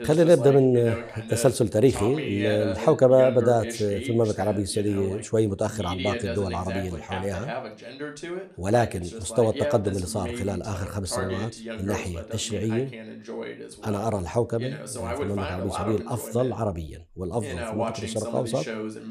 خلينا نبدا من تسلسل تاريخي، الحوكمة بدات في المملكة العربية السعودية شوي متأخر عن باقي الدول العربية اللي حواليها، ولكن مستوى التقدم اللي صار خلال اخر خمس سنوات من ناحية تشريعية، أنا أرى الحوكمة في المملكة العربية السعودية الأفضل عربياً، والأفضل في منطقة الشرق الأوسط،